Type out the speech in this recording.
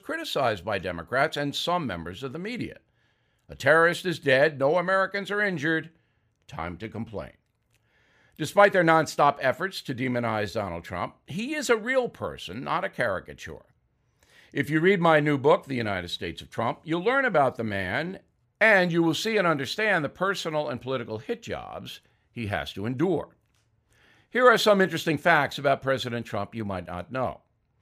criticized by Democrats and some members of the media. A terrorist is dead, no Americans are injured, time to complain. Despite their nonstop efforts to demonize Donald Trump, he is a real person, not a caricature. If you read my new book, The United States of Trump, you'll learn about the man and you will see and understand the personal and political hit jobs he has to endure. Here are some interesting facts about President Trump you might not know.